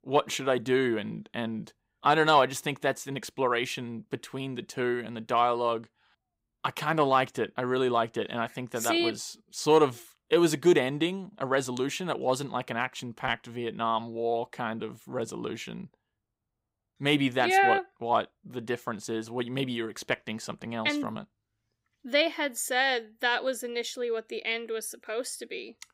what should I do and and I don't know I just think that's an exploration between the two and the dialogue I kind of liked it. I really liked it. And I think that See, that was sort of. It was a good ending, a resolution. It wasn't like an action packed Vietnam War kind of resolution. Maybe that's yeah. what, what the difference is. Maybe you're expecting something else and from it. They had said that was initially what the end was supposed to be.